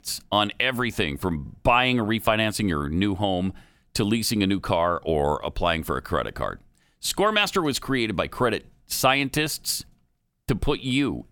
on everything from buying or refinancing your new home to leasing a new car or applying for a credit card. Scoremaster was created by credit scientists to put you